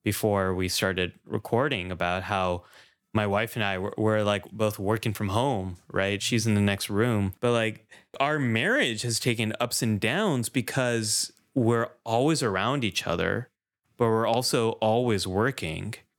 before we started recording about how my wife and I were, were like both working from home, right? She's in the next room, but like our marriage has taken ups and downs because we're always around each other but we're also always working